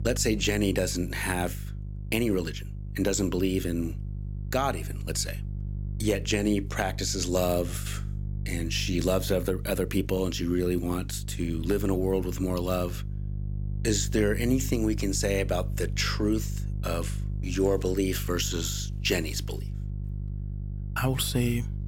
let's say Jenny doesn't have any religion and doesn't believe in God, even, let's say. Yet Jenny practices love. And she loves other other people and she really wants to live in a world with more love. Is there anything we can say about the truth of your belief versus Jenny's belief? I would say